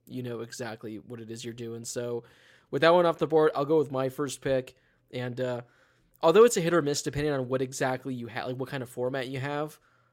You know exactly what it is you're doing. So, with that one off the board, I'll go with my first pick and uh, although it's a hit or miss depending on what exactly you have, like what kind of format you have,